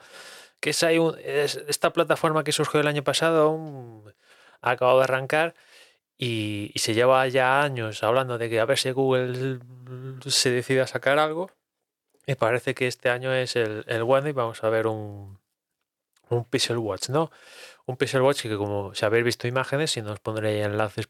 que es ahí un, es esta plataforma que surgió el año pasado un, ha acabado de arrancar y, y se lleva ya años hablando de que a ver si Google se decide a sacar algo. Me parece que este año es el bueno el y vamos a ver un, un Pixel Watch, ¿no? un Pixel watch y que como si habéis visto imágenes y si no os pondré ahí enlaces